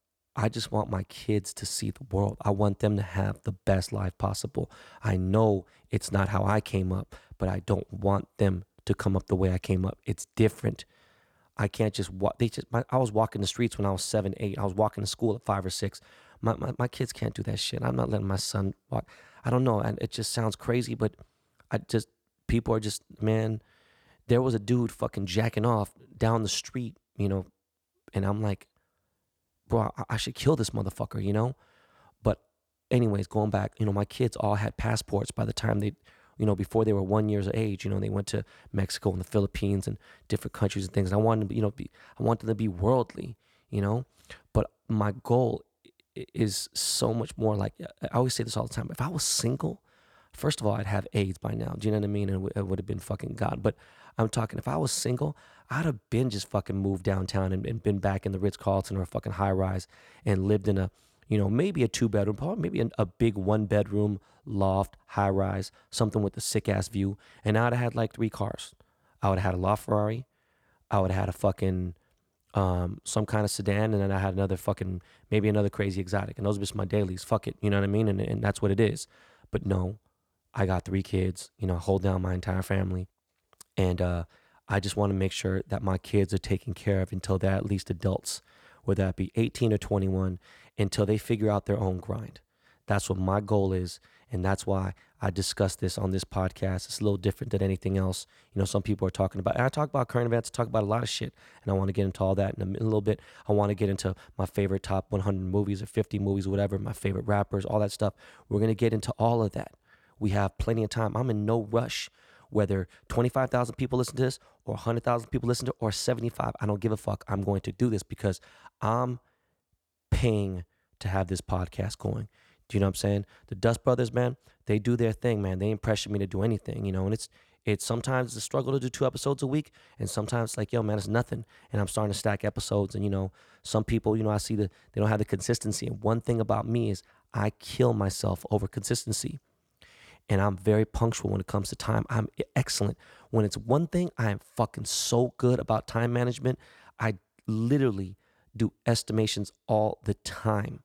I just want my kids to see the world, I want them to have the best life possible. I know it's not how I came up, but I don't want them to come up the way I came up. It's different. I can't just walk. They just. My, I was walking the streets when I was seven, eight. I was walking to school at five or six. My, my my kids can't do that shit. I'm not letting my son walk. I don't know. And it just sounds crazy, but I just people are just man. There was a dude fucking jacking off down the street, you know, and I'm like, bro, I, I should kill this motherfucker, you know. But anyways, going back, you know, my kids all had passports by the time they. You know, before they were one years of age, you know, they went to Mexico and the Philippines and different countries and things. And I wanted, to you know, be, I wanted them to be worldly, you know. But my goal is so much more. Like I always say this all the time: if I was single, first of all, I'd have AIDS by now. Do you know what I mean? It would, it would have been fucking god. But I'm talking: if I was single, I'd have been just fucking moved downtown and, and been back in the Ritz-Carlton or a fucking high-rise and lived in a. You know, maybe a two-bedroom apartment, maybe a, a big one-bedroom loft, high-rise, something with a sick-ass view. And I'd have had like three cars. I would have had a loft Ferrari. I would have had a fucking um, some kind of sedan, and then I had another fucking maybe another crazy exotic. And those were just my dailies. Fuck it, you know what I mean? And, and that's what it is. But no, I got three kids. You know, hold down my entire family, and uh, I just want to make sure that my kids are taken care of until they're at least adults. Would that be 18 or 21 until they figure out their own grind. That's what my goal is, and that's why I discuss this on this podcast. It's a little different than anything else. You know, some people are talking about, and I talk about current events, talk about a lot of shit, and I want to get into all that in a, in a little bit. I want to get into my favorite top 100 movies or 50 movies, or whatever, my favorite rappers, all that stuff. We're going to get into all of that. We have plenty of time. I'm in no rush whether 25,000 people listen to this or 100,000 people listen to it or 75 I don't give a fuck I'm going to do this because I'm paying to have this podcast going do you know what I'm saying the dust brothers man they do their thing man they ain't me to do anything you know and it's it's sometimes a struggle to do two episodes a week and sometimes it's like yo man it's nothing and I'm starting to stack episodes and you know some people you know I see the they don't have the consistency and one thing about me is I kill myself over consistency and I'm very punctual when it comes to time. I'm excellent. When it's one thing, I am fucking so good about time management. I literally do estimations all the time.